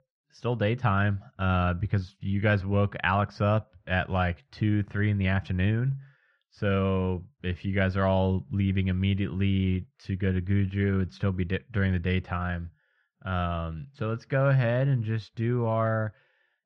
still daytime, uh, because you guys woke Alex up at like two three in the afternoon. So if you guys are all leaving immediately to go to Guju, it'd still be di- during the daytime. Um, so let's go ahead and just do our. Uh,